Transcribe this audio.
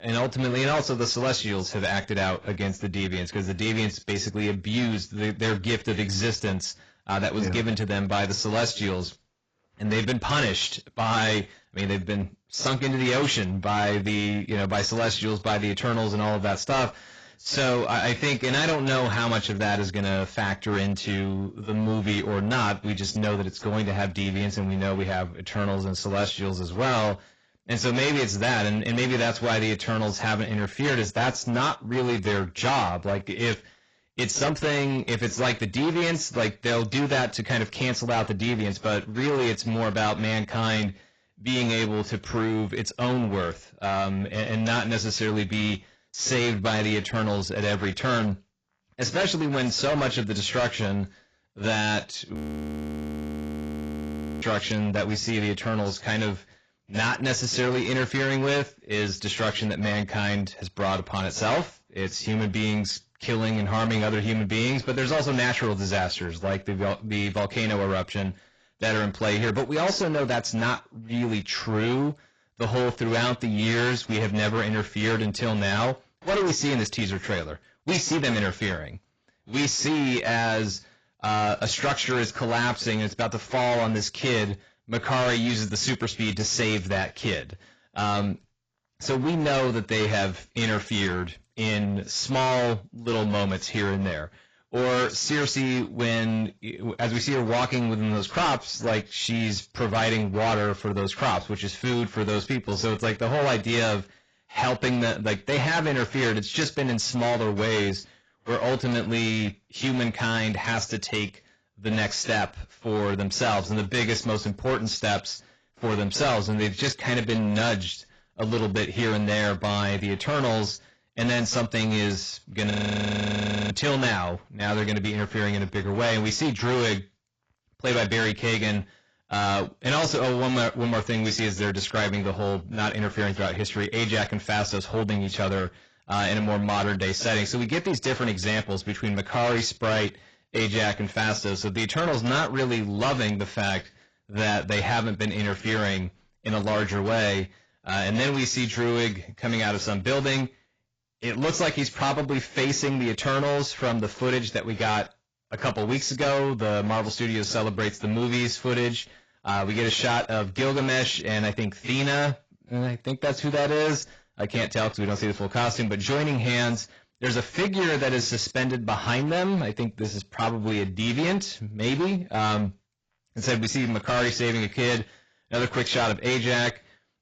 and ultimately, and also the celestials have acted out against the deviants because the deviants basically abused the, their gift of existence uh, that was yeah. given to them by the celestials and they've been punished by i mean they've been sunk into the ocean by the you know by celestials by the eternals and all of that stuff so i think and i don't know how much of that is going to factor into the movie or not we just know that it's going to have deviants and we know we have eternals and celestials as well and so maybe it's that and, and maybe that's why the eternals haven't interfered is that's not really their job like if It's something. If it's like the deviants, like they'll do that to kind of cancel out the deviants. But really, it's more about mankind being able to prove its own worth um, and and not necessarily be saved by the Eternals at every turn. Especially when so much of the destruction that destruction that we see, the Eternals kind of not necessarily interfering with is destruction that mankind has brought upon itself. It's human beings killing and harming other human beings but there's also natural disasters like the, vo- the volcano eruption that are in play here but we also know that's not really true the whole throughout the years we have never interfered until now what do we see in this teaser trailer we see them interfering we see as uh, a structure is collapsing and it's about to fall on this kid makari uses the super speed to save that kid um, so we know that they have interfered in small little moments here and there. Or Cersei, when, as we see her walking within those crops, like she's providing water for those crops, which is food for those people. So it's like the whole idea of helping them, like they have interfered. It's just been in smaller ways where ultimately humankind has to take the next step for themselves and the biggest, most important steps for themselves. And they've just kind of been nudged a little bit here and there by the Eternals. And then something is going to until now. Now they're going to be interfering in a bigger way. And we see Druig played by Barry Kagan. Uh, and also, oh, one more, one more thing we see is they're describing the whole not interfering throughout history Ajak and Fastos holding each other uh, in a more modern day setting. So we get these different examples between Makari, Sprite, Ajak and Fastos. So the Eternals not really loving the fact that they haven't been interfering in a larger way. Uh, and then we see Druig coming out of some building. It looks like he's probably facing the Eternals from the footage that we got a couple weeks ago. The Marvel Studios celebrates the movies footage. Uh, we get a shot of Gilgamesh and I think Thena, I think that's who that is. I can't tell because we don't see the full costume. But joining hands, there's a figure that is suspended behind them. I think this is probably a Deviant, maybe. Um, instead, we see Makari saving a kid. Another quick shot of Ajax